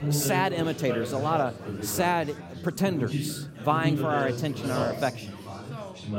sad imitators, a lot of sad pretenders vying for our attention and our affection.